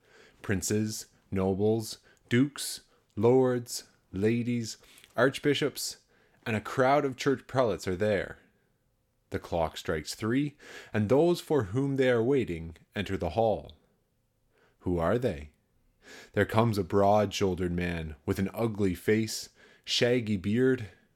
Princes, nobles, dukes, lords, ladies, archbishops, and a crowd of church prelates are there the clock strikes 3 and those for whom they are waiting enter the hall who are they there comes a broad-shouldered man with an ugly face shaggy beard